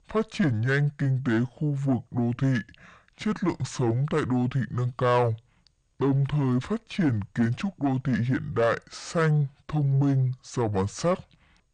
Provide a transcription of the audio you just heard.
phát triển nhanh kinh tế khu vực đô thị chất lượng sống tại đô thị nâng cao đồng thời phát triển kiến trúc đô thị hiện đại xanh thông minh giàu bản sắc